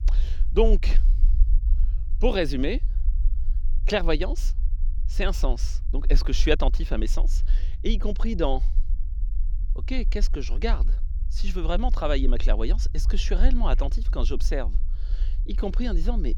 Donc, pour résumer, clairvoyance, c'est un sens. Donc, est-ce que je suis attentif à mes sens Et y compris dans, OK, qu'est-ce que je regarde Si je veux vraiment travailler ma clairvoyance, est-ce que je suis réellement attentif quand j'observe Y compris en disant, mais